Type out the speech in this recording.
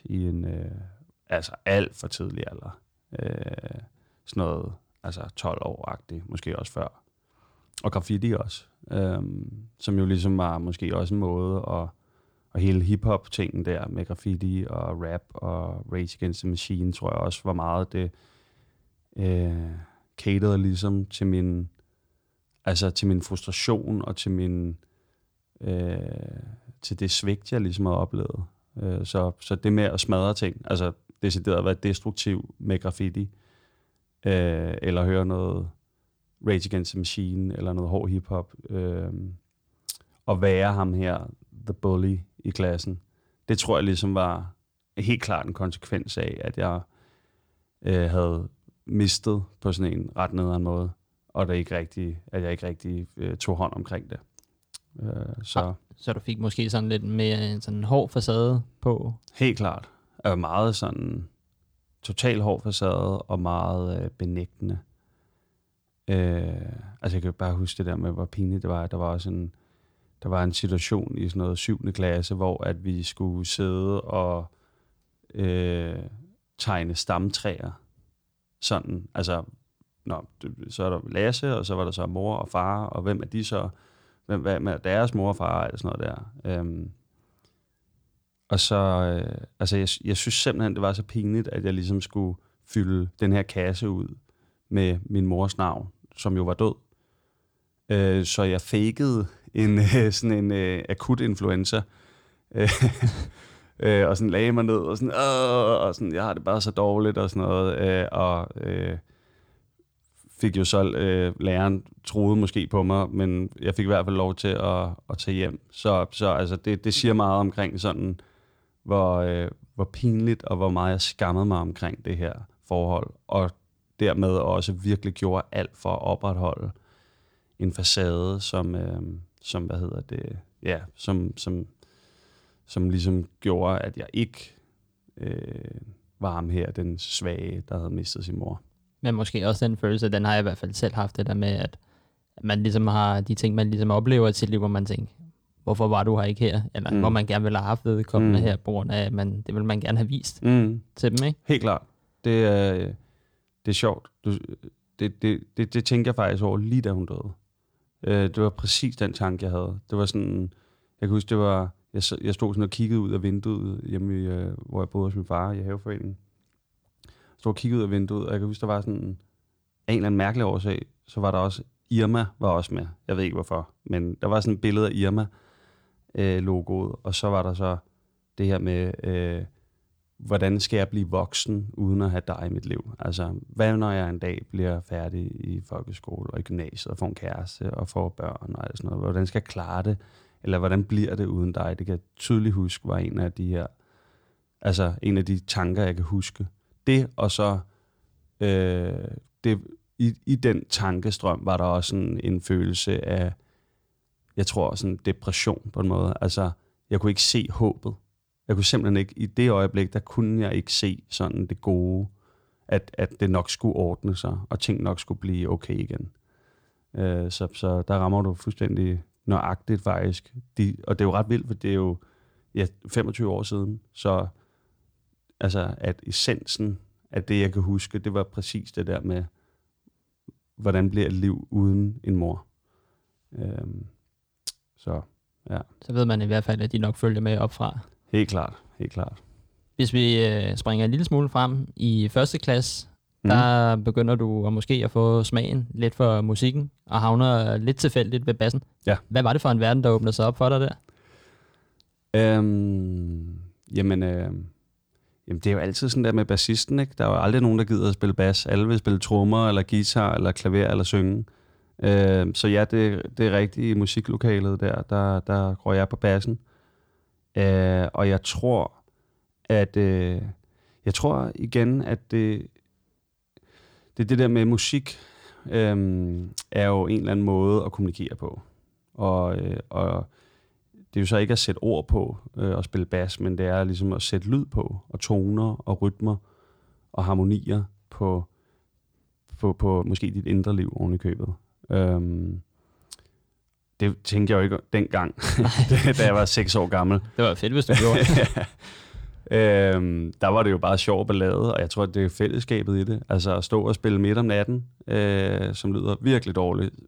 i en øh, altså alt for tidlig alder. Øh, sådan noget altså 12 år-agtigt, måske også før. Og graffiti også. Øh, som jo ligesom var måske også en måde at hele hiphop-tingen der med graffiti og rap og Rage Against the Machine tror jeg også, hvor meget det øh, caterede ligesom til min altså til min frustration og til min øh, til det svigt, jeg ligesom har oplevet. Øh, så, så det med at smadre ting, altså det at være destruktiv med graffiti øh, eller høre noget Rage Against the Machine eller noget hård hiphop øh, og være ham her the bully i klassen. Det tror jeg ligesom var helt klart en konsekvens af, at jeg øh, havde mistet på sådan en ret nederen måde, og det ikke rigtig, at jeg ikke rigtig øh, tog hånd omkring det. Øh, så. Ah, så du fik måske sådan lidt mere sådan en sådan hård facade på? Helt klart. Jeg var meget sådan total hård facade, og meget øh, benægtende. Øh, altså jeg kan jo bare huske det der med, hvor pinligt det var, at der var sådan en der var en situation i sådan noget syvende klasse, hvor at vi skulle sidde og øh, tegne stamtræer sådan, altså, nå, det, så er der læse, og så var der så mor og far og hvem er de så, hvem er deres mor og far eller sådan noget der. Øhm, og så, øh, altså, jeg, jeg synes simpelthen det var så pinligt, at jeg ligesom skulle fylde den her kasse ud med min mors navn, som jo var død, øh, så jeg fakede, en, sådan en øh, akut influenza, øh, øh, og sådan lagde mig ned, og sådan, Åh, og sådan, jeg har det bare så dårligt, og sådan noget. Øh, og. Øh, fik jo så øh, læreren troet måske på mig, men jeg fik i hvert fald lov til at, at tage hjem. Så, så altså, det, det siger meget omkring sådan, hvor, øh, hvor pinligt, og hvor meget jeg skammede mig omkring det her forhold, og dermed også virkelig gjorde alt for at opretholde en facade, som. Øh, som hvad hedder det, ja, som, som, som ligesom gjorde, at jeg ikke øh, var ham her, den svage, der havde mistet sin mor. Men måske også den følelse, den har jeg i hvert fald selv haft, det der med, at man ligesom har de ting, man ligesom oplever i sit liv, hvor man tænker, hvorfor var du her ikke her? Eller mm. hvor man gerne ville have haft vedkommende mm. her, her, bror, af, man det vil man gerne have vist mm. til dem, ikke? Helt klart. Det, det, det, er sjovt. det, det, det, det tænker jeg faktisk over lige da hun døde det var præcis den tanke, jeg havde. Det var sådan, jeg kan huske, det var, jeg, stod sådan og kiggede ud af vinduet, hjemme hvor jeg boede hos min far i haveforeningen. Jeg stod og kiggede ud af vinduet, og jeg kan huske, der var sådan en eller anden mærkelig årsag, så var der også, Irma var også med. Jeg ved ikke, hvorfor. Men der var sådan et billede af Irma-logoet, og så var der så det her med, hvordan skal jeg blive voksen, uden at have dig i mit liv? Altså, hvad når jeg en dag bliver færdig i folkeskole og i gymnasiet, og får en kæreste og får børn og alt sådan noget? Hvordan skal jeg klare det? Eller hvordan bliver det uden dig? Det kan jeg tydeligt huske, var en af de her... Altså, en af de tanker, jeg kan huske. Det og så... Øh, det, i, i, den tankestrøm var der også en, en, følelse af, jeg tror, sådan depression på en måde. Altså, jeg kunne ikke se håbet. Jeg kunne simpelthen ikke, i det øjeblik, der kunne jeg ikke se sådan det gode, at, at det nok skulle ordne sig, og ting nok skulle blive okay igen. Øh, så, så der rammer du fuldstændig nøjagtigt faktisk. De, og det er jo ret vildt, for det er jo ja, 25 år siden, så altså at essensen af det, jeg kan huske, det var præcis det der med, hvordan bliver et liv uden en mor? Øh, så, ja. så ved man i hvert fald, at de nok følger med op fra... Helt klart, helt klart. Hvis vi øh, springer en lille smule frem i første klasse, mm. der begynder du at, måske at få smagen lidt for musikken og havner lidt tilfældigt ved bassen. Ja. Hvad var det for en verden, der åbnede sig op for dig der? Øhm, jamen, øh, jamen, det er jo altid sådan der med bassisten. Ikke? Der er jo aldrig nogen, der gider at spille bas, Alle vil spille trommer eller guitar eller klaver eller synge. Øh, så ja, det er det rigtigt i musiklokalet der, der går der, der, jeg på bassen. Uh, og jeg tror, at uh, jeg tror igen, at det det, det der med musik um, er jo en eller anden måde at kommunikere på. Og, uh, og det er jo så ikke at sætte ord på og uh, spille bas, men det er ligesom at sætte lyd på og toner og rytmer og harmonier på på på måske dit indre liv oven i købet. Um, det tænkte jeg jo ikke dengang, da jeg var seks år gammel. Det var fedt, hvis du gjorde det. øhm, der var det jo bare sjovt at lave, og jeg tror, at det er fællesskabet i det. Altså at stå og spille midt om natten, øh, som lyder virkelig dårligt,